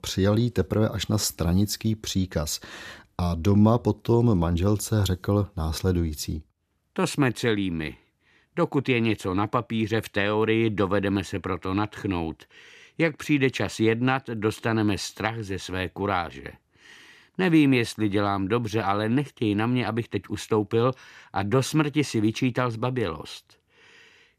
přijal ji teprve až na stranický příkaz. A doma potom manželce řekl následující. To jsme celými. my. Dokud je něco na papíře v teorii, dovedeme se proto natchnout. Jak přijde čas jednat, dostaneme strach ze své kuráže. Nevím, jestli dělám dobře, ale nechtěj na mě, abych teď ustoupil a do smrti si vyčítal zbabělost.